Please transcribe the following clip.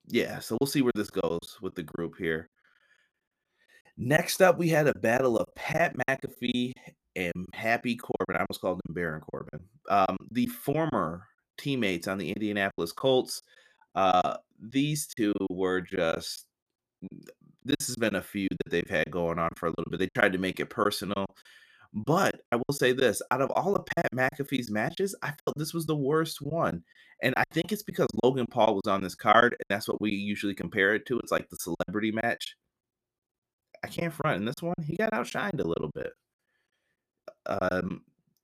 yeah, so we'll see where this goes with the group here. Next up, we had a battle of Pat McAfee and Happy Corbin. I almost called him Baron Corbin. Um, the former teammates on the Indianapolis Colts, uh, these two were just. This has been a few that they've had going on for a little bit. They tried to make it personal. But I will say this out of all of Pat McAfee's matches, I felt this was the worst one. And I think it's because Logan Paul was on this card. And that's what we usually compare it to. It's like the celebrity match. I can't front in this one. He got outshined a little bit. Um,